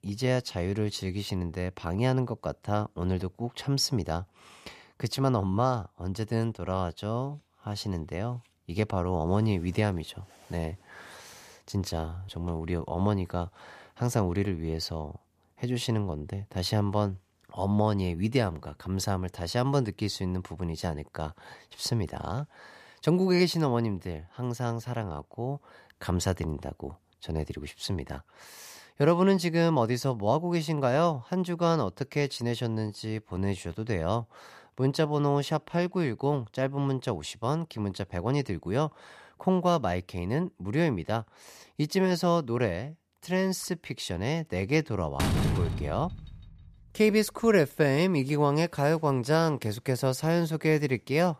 이제야 자유를 즐기시는데 방해하는 것 같아 오늘도 꼭 참습니다. 그렇지만 엄마 언제든 돌아와 줘 하시는데요. 이게 바로 어머니의 위대함이죠. 네, 진짜 정말 우리 어머니가 항상 우리를 위해서 해주시는 건데 다시 한번 어머니의 위대함과 감사함을 다시 한번 느낄 수 있는 부분이지 않을까 싶습니다. 전국에 계신 어머님들 항상 사랑하고. 감사드린다고 전해드리고 싶습니다 여러분은 지금 어디서 뭐하고 계신가요? 한 주간 어떻게 지내셨는지 보내주셔도 돼요 문자 번호 샵8910 짧은 문자 50원 긴 문자 100원이 들고요 콩과 마이케이는 무료입니다 이쯤에서 노래 트랜스픽션의 내게 돌아와 듣고 올게요 k b 스쿨 FM 이기광의 가요광장 계속해서 사연 소개해드릴게요